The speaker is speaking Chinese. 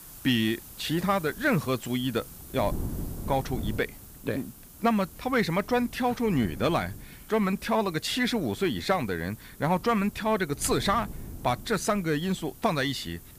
比其他的任何族裔的要高出一倍。对。嗯、那么，他为什么专挑出女的来，专门挑了个七十五岁以上的人，然后专门挑这个自杀，把这三个因素放在一起